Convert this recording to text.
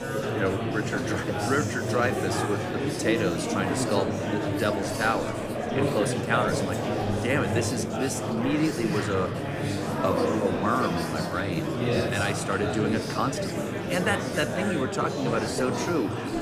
you know, Richard Dr- Richard Dreyfus with the potatoes trying to sculpt the Devil's Tower in Close Encounters. I'm like, damn it! This is this immediately was a a a worm in my brain and I started doing it constantly. And that that thing you were talking about is so true.